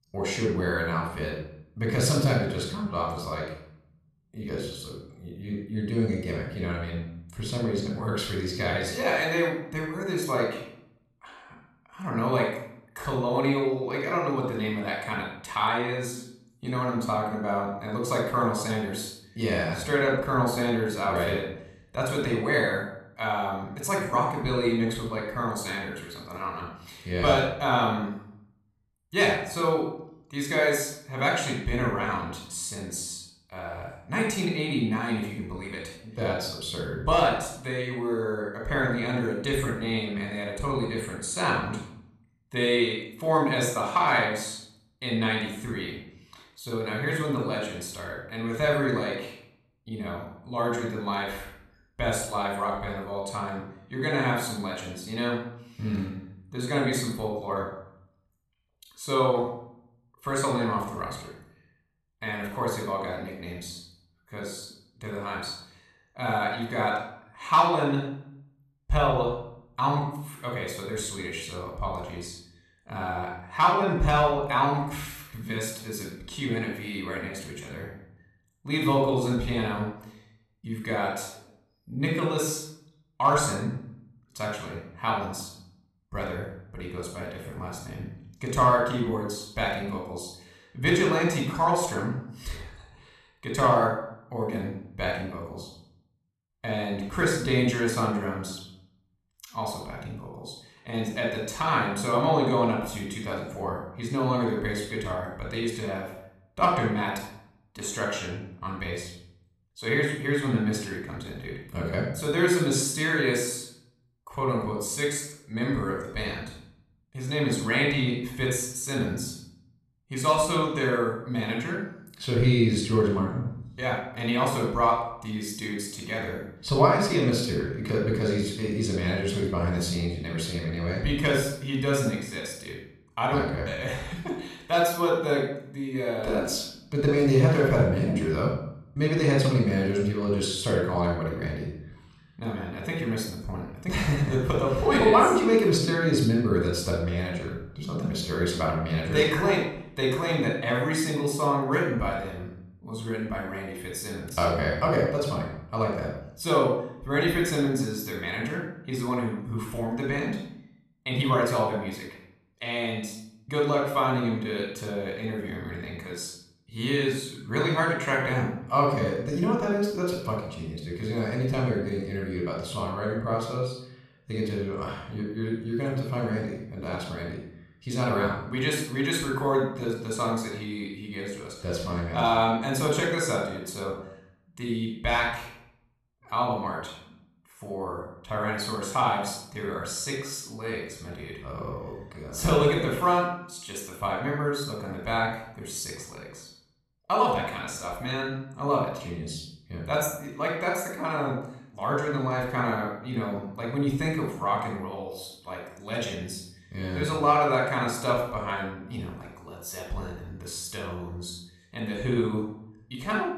or should wear an outfit because sometimes it just comes off as like you guys just look you, you're doing a gimmick you know what i mean for some reason it works for these guys yeah and they they wear this like i don't know like Colonial, like I don't know what the name of that kind of tie is, you know what I'm talking about? It looks like Colonel Sanders, yeah, straight up Colonel Sanders outfit. Right. That's what they wear. Um, it's like Rockabilly mixed with like Colonel Sanders or something, I don't know, yeah, but um, yeah, so these guys have actually been around since uh 1989, if you can believe it. That's absurd, but they were apparently under a different name and they had a totally different sound. They formed as the Hives in '93, so now here's when the legends start. And with every like, you know, larger than life, best live rock band of all time, you're gonna have some legends, you know. Mm-hmm. There's gonna be some folklore. So, first, I'll name off the roster, and of course, they've all got nicknames because they're the Hives. Uh, you've got Howlin' Pell. Okay, so they're Swedish, so apologies. Uh, Howland Pell Almvist. There's a Q and a V right next to each other. Lead vocals and piano. You've got Nicholas Arson. It's actually Howland's brother, but he goes by a different last name. Guitar, keyboards, backing vocals. Vigilante Karlstrom. Guitar, organ, backing vocals, and Chris Dangerous on drums also backing vocals and at the time so i'm only going up to 2004 he's no longer their bass guitar but they used to have dr matt destruction on bass so here's here's when the mystery comes in dude okay so there is a mysterious quote unquote sixth member of the band his name is randy fitzsimmons he's also their manager so he's george martin yeah and he also brought these dudes together so why is he a mystery? Because he's, he's a manager, so he's behind the scenes. You would never see him anyway. Because he doesn't exist, dude. I don't. Okay, that's what the the. Uh... That's but the man they had to have had a manager though. Maybe they had so many managers and people just started calling everybody Randy. No man, I think you're missing the point. I think, but the, the, the point. But is... why would you make a mysterious member that's the manager? There's nothing mysterious about a manager. They claim they claim that every single song written by them. Was written by Randy Fitzsimmons. Okay, okay, that's funny. I like that. So Randy Fitzsimmons is their manager. He's the one who, who formed the band, and he writes all their music. And good luck finding him to to interview him or anything because he is really hard to track down. Okay, you know what that is? That's a fucking genius dude. Because you know, anytime they're getting interviewed about the songwriting process, they get to uh, you're you're going to have to find Randy and ask Randy. He's not around. We just we just record the the songs that he, he gives to us. That's funny, man. Um, and so check this out, dude. So the back album art for Tyrannosaurus Hives, there are six legs, my dude. Oh god. So look at the front, it's just the five members. Look on the back, there's six legs. I love that kind of stuff, man. I love it. Genius. Yeah. That's like that's the kind of larger than life kind of, you know, like when you think of rock and roll like legends, yeah. there's a lot of that kind of stuff behind, you know, like Led Zeppelin and The Stones and The Who. You kind of